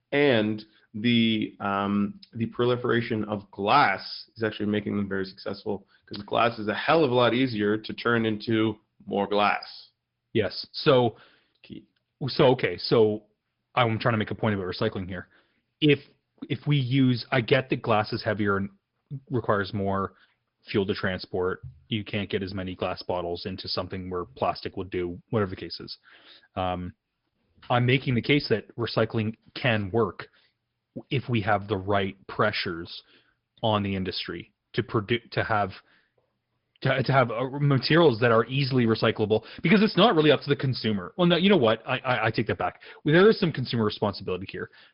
and the um, the proliferation of glass is actually making them very successful because glass is a hell of a lot easier to turn into more glass. Yes. So, so okay. So, I'm trying to make a point about recycling here. If if we use, I get that glass is heavier and requires more fuel to transport. You can't get as many glass bottles into something where plastic would do. Whatever the case is, um, I'm making the case that recycling can work if we have the right pressures on the industry to produce to have. To, to have materials that are easily recyclable because it's not really up to the consumer. Well, no, you know what? I I, I take that back. Well, there is some consumer responsibility here,